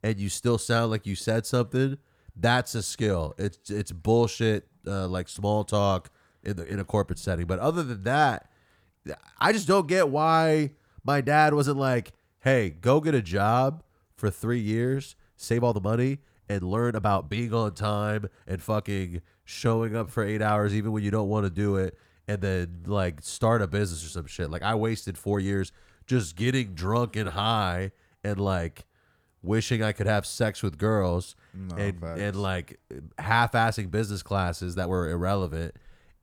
and you still sound like you said something. That's a skill. It's it's bullshit uh, like small talk in the, in a corporate setting. But other than that, I just don't get why my dad wasn't like, "Hey, go get a job for three years." Save all the money and learn about being on time and fucking showing up for eight hours, even when you don't want to do it, and then like start a business or some shit. Like, I wasted four years just getting drunk and high and like wishing I could have sex with girls no, and, and like half assing business classes that were irrelevant.